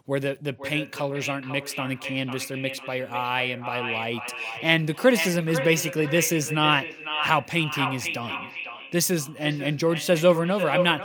where the, the paint colors aren't mixed on the canvas they're mixed by your eye and by light and the criticism is basically this is not how painting is done this is and, and george says over and over i'm not